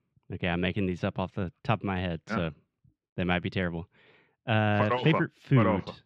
okay i'm making these up off the top of my head yeah. so they might be terrible uh Far favorite alpha. food